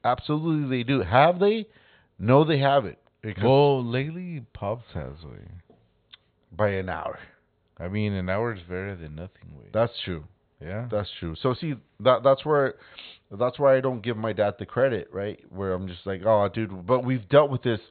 Absolutely, they do. Have they? No, they have it. Well, lately, pops has way by an hour. I mean, an hour is better than nothing. We. that's true. Yeah, that's true. So, see that—that's where, that's why I don't give my dad the credit, right? Where I'm just like, oh, dude. But we've dealt with this